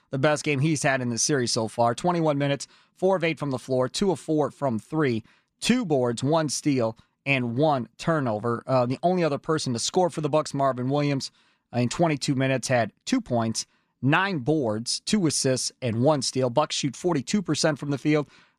the best game he's had in the series so far, 21 minutes, 4 of 8 from the floor, 2 of 4 from 3, 2 boards, 1 steal and 1 turnover. Uh, the only other person to score for the Bucks, Marvin Williams, in 22 minutes had 2 points, 9 boards, 2 assists and 1 steal. Bucks shoot 42% from the field,